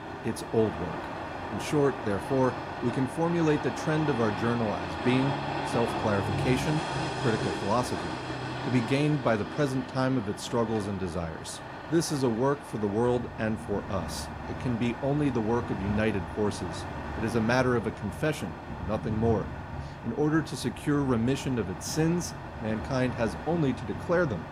its old work. In short, therefore, we can formulate the trend of our journal as being self-clarification, critical philosophy, to be gained by the present time of its struggles and desires. This is a work for the world and for us. It can be only the work of united forces. It is a matter of a confession and nothing more. In order to secure remission of its sins, mankind has only to declare them